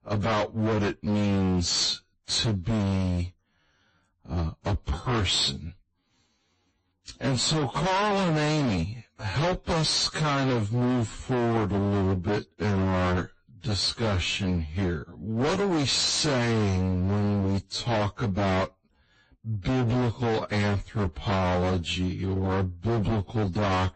about what it means to be uh, a person. And so, Carl and Amy, help us kind of move forward a little bit in our discussion here. What are we saying when we talk about biblical anthropology or a biblical